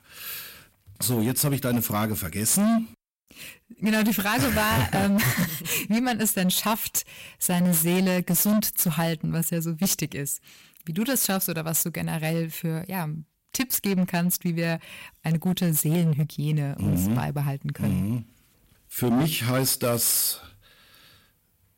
So, jetzt habe ich deine Frage vergessen. Genau, die Frage war, ähm, wie man es denn schafft, seine Seele gesund zu halten, was ja so wichtig ist. Wie du das schaffst oder was du generell für ja, Tipps geben kannst, wie wir eine gute Seelenhygiene uns mhm. beibehalten können. Mhm. Für mich heißt das,